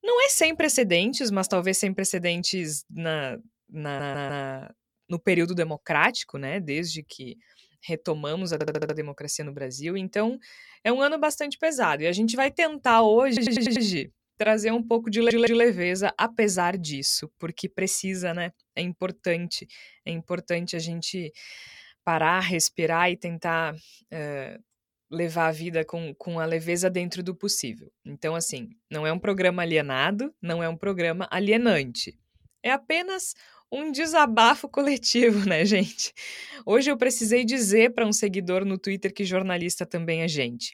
não é sem precedentes mas talvez sem precedentes na na no período democrático né desde que retomamos a democracia no Brasil então é um ano bastante pesado e a gente vai tentar hoje trazer um pouco de leveza apesar disso porque precisa né é importante é importante a gente parar respirar e tentar uh, levar a vida com, com a leveza dentro do possível. Então, assim, não é um programa alienado, não é um programa alienante. É apenas um desabafo coletivo, né, gente? Hoje eu precisei dizer para um seguidor no Twitter que jornalista também é gente.